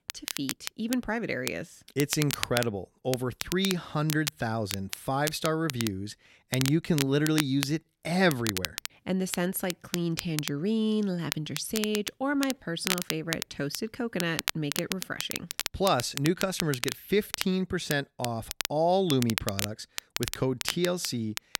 To feet, even private areas. It's incredible. Over 300,000 five star reviews, and you can literally use it everywhere. And the scents like clean tangerine, lavender sage, or my personal favorite, toasted coconut, make it refreshing. Plus, new customers get 15% off all Lumi products with code TLC